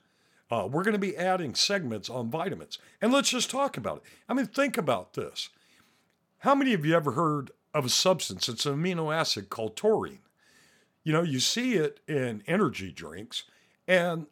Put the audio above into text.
uh, we're going to be adding segments on vitamins and let's just talk about it i mean think about this how many of you ever heard of a substance it's an amino acid called taurine you know you see it in energy drinks and